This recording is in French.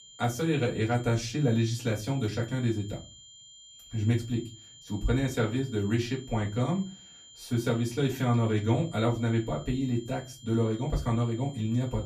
euh, à ça est rattachée la législation de chacun des États. Je m'explique. Si vous prenez un service de Reship.com, ce service-là est fait en Oregon. Alors vous n'avez pas à payer les taxes de l'Oregon parce qu'en Oregon il n'y a pas